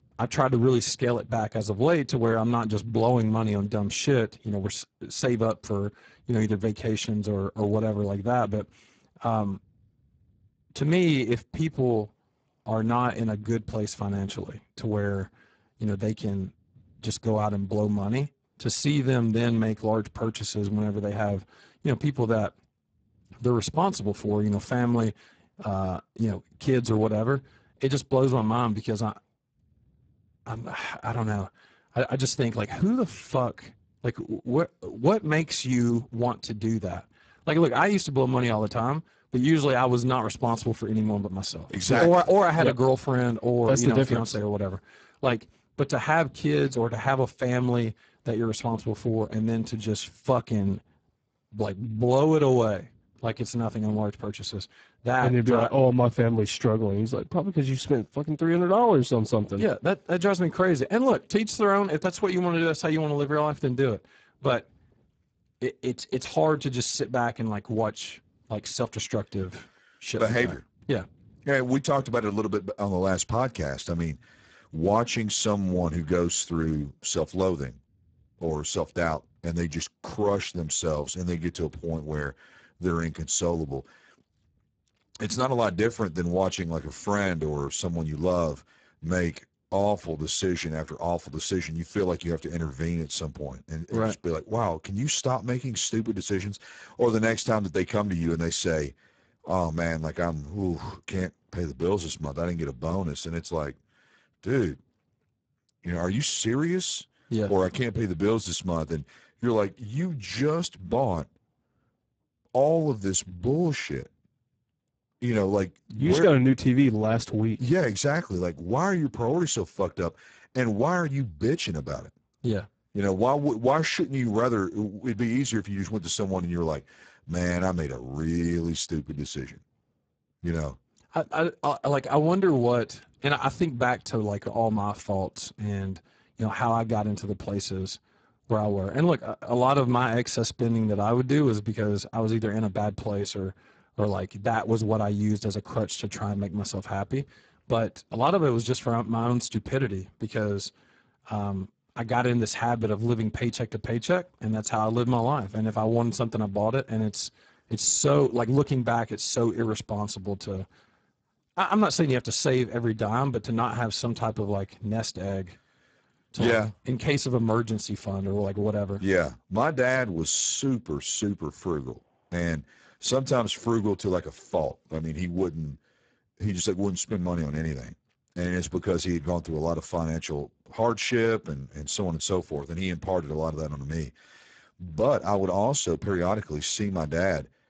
I've tried to really scale it back as of late to where I'm not just blowing money on dumb shit you know we're s- save up for you know either vacations or or whatever like that but um to me, if people are not in a good place financially to where, you know, they can just go out and blow money to see them then make large purchases whenever they have, you know, people that they're responsible for, you know, family, uh, you know, kids or whatever. It just blows my mind because I, I'm, I don't know. I, I just think like, who the fuck? Like, wh- what makes you want to do that? Like, look, I used to blow money all the time but usually i was not responsible for anyone but myself exactly or, or i had yep. a girlfriend or that's you know a fiance or whatever like but to have kids or to have a family that you're responsible for and then to just fucking like blow it away like it's nothing on large purchases that and you'd be dri- like oh my family's struggling it's like probably because you spent fucking $300 on something yeah that, that drives me crazy and look teach their own if that's what you want to do that's how you want to live your life then do it but it, it's, it's hard to just sit back and like watch like self-destructive shit behavior, like that. yeah, yeah. We talked about it a little bit on the last podcast. I mean, watching someone who goes through self-loathing or self-doubt, and they just crush themselves, and they get to a point where they're inconsolable. It's not a lot different than watching like a friend or someone you love make. Awful decision after awful decision. You feel like you have to intervene at some point and, and right. just be like, wow, can you stop making stupid decisions? Or the next time that they come to you and they say, oh man, like I'm, ooh, can't pay the bills this month. I didn't get a bonus. And it's like, dude, you know, are you serious? Yeah. Or I can't pay the bills this month. And you're like, you just bought all of this bullshit. You know, like you just where, got a new TV last week. Yeah, exactly. Like, why are your priorities so fucked up, and why are you bitching about it? Yeah, you know, why? Why shouldn't you rather? It'd be easier if you just went to someone and you were like, "Man, I made a really stupid decision." You know, I, I, I like. I wonder what, and I think back to like all my faults and you know how I got into the places where I were. And look, a, a lot of my excess spending that I would do was because I was either in a bad place or. Or like that was what I used as a crutch to try and make myself happy, but a lot of it was just from my own stupidity because um, I got in this habit of living paycheck to paycheck, and that's how I lived my life. And if I wanted something, I bought it, and it's it's so like looking back, it's so irresponsible. To I'm not saying you have to save every dime, but to not have some type of like nest egg, to yeah, like in case of emergency fund or like whatever. Yeah, my dad was super super frugal and. Sometimes frugal to like a fault. I mean he wouldn't he just like wouldn't spend money on anything. And it's because he had gone through a lot of financial hardship and, and so on and so forth. And he imparted a lot of that onto me. But I would also periodically see my dad.